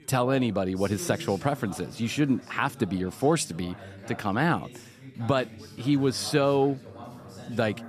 tell anybody what his sexual preference is. You shouldn't have to be or forced to be to come out. But he was so like